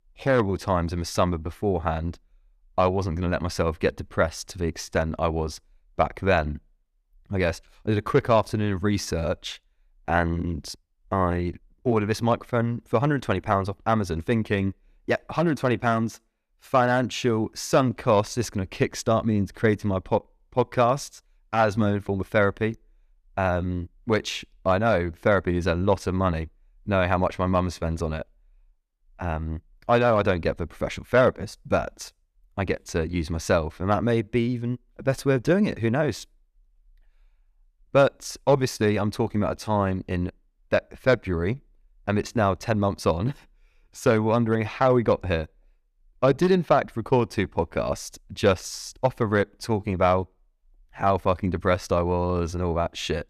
terrible times in the summer beforehand i wasn't going to let myself get depressed to the extent i was back then i guess i did a quick afternoon of research and i ordered this microphone for 120 pounds off amazon thinking yeah 120 pounds financial sunk cost this is going to kick start me into creating my po- podcast as my own form of therapy um which i know therapy is a lot of money knowing how much my mum spends on it um I know I don't get the professional therapist, but I get to use myself, and that may be even a better way of doing it. Who knows? But obviously, I'm talking about a time in February, and it's now ten months on, so we're wondering how we got here. I did, in fact, record two podcasts just off a rip, talking about how fucking depressed I was and all that shit,